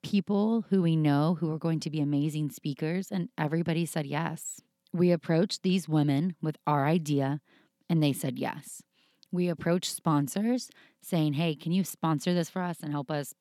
people who we know who are going to be amazing speakers, and everybody said yes. We approached these women with our idea and they said yes. We approached sponsors saying, Hey, can you sponsor this for us and help us